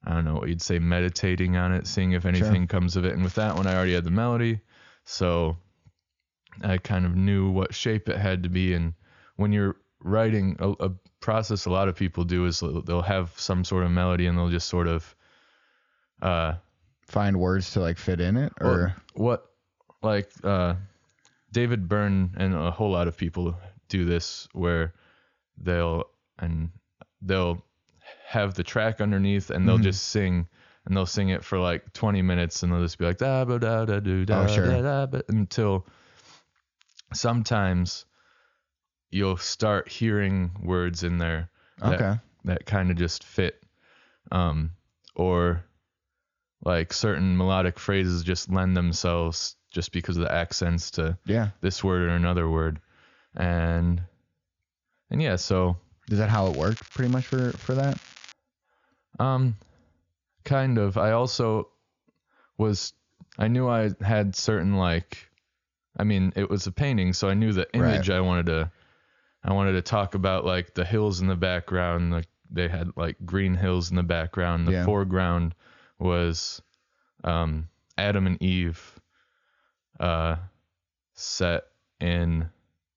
know what you'd say, meditating on it, seeing if anything sure. comes of it. And with that one, I already had the melody. So I kind of knew what shape it had to be. And when you're writing, a, a process a lot of people do is they'll have some sort of melody and they'll just sort of uh, find words to like fit in it or, or what like uh, David Byrne and a whole lot of people do this where they'll and they'll have the track underneath and they'll mm-hmm. just sing and they'll sing it for like twenty minutes and they'll just be like until sometimes you'll start hearing words in there that, okay that kind of just fit um or like certain melodic phrases just lend themselves just because of the accents to yeah this word or another word and and yeah so is that how it worked pretty much for, for that um kind of i also was i knew i had certain like i mean it was a painting so i knew the image right. i wanted to i wanted to talk about like the hills in the background like, they had like green hills in the background the yeah. foreground was um adam and eve uh set in